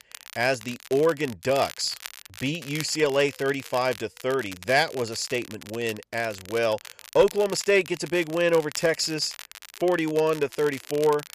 as the Oregon Ducks beat UCLA 35 to 30. That was a statement win as well. Oklahoma State gets a big win over Texas, 41 to 34.